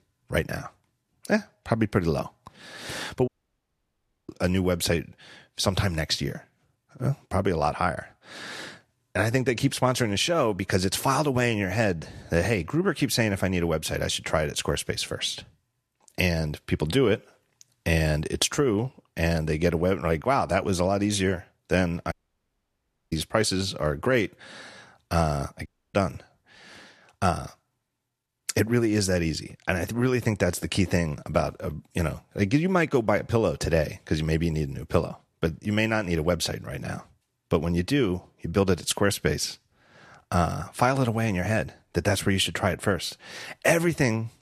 right now. Yeah, probably pretty low. But what a new website sometime next year? Eh, probably a lot higher. And I think they keep sponsoring the show because it's filed away in your head that hey, Gruber keeps saying if I need a website I should try it at Squarespace first. And people do it and it's true and they get a website like wow, that was a lot easier then these prices are great uh, i guess done uh, it really is that easy and i th- really think that's the key thing about a, you know like you might go buy a pillow today because you maybe need a new pillow but you may not need a website right now but when you do you build it at squarespace uh, file it away in your head that that's where you should try it first everything